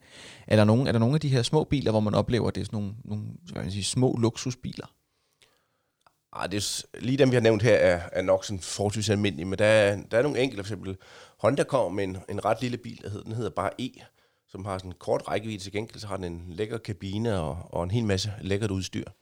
Er der nogle af de her små biler, hvor man oplever, at det er sådan nogle, nogle så man sige, små luksusbiler? Ja, det er lige dem vi har nævnt her er, er nok sådan forholdsvis almindelig, men der er, der er nogle enkelte, for eksempel Honda kommer en, med en ret lille bil, der hedder, den hedder bare E, som har sådan en kort rækkevidde til gengæld, så har den en lækker kabine og, og en hel masse lækkert udstyr.